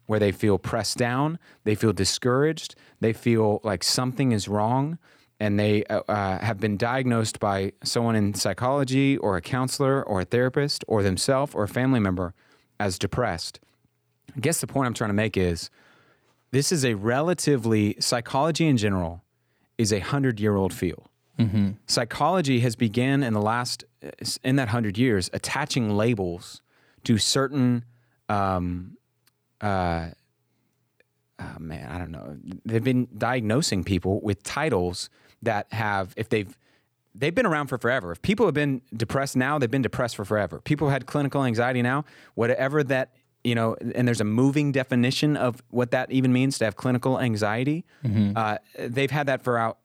where they feel pressed down, they feel discouraged, they feel like something is wrong, and they uh, uh, have been diagnosed by someone in psychology or a counselor or a therapist or themselves or a family member as depressed. I guess the point I'm trying to make is this is a relatively psychology in general is a hundred year old field. Mm-hmm. Psychology has began in the last in that hundred years attaching labels. To certain, um, uh, oh man, I don't know. They've been diagnosing people with titles that have, if they've, they've been around for forever. If people have been depressed now, they've been depressed for forever. People had clinical anxiety now, whatever that you know. And there's a moving definition of what that even means to have clinical anxiety. Mm-hmm. Uh, they've had that for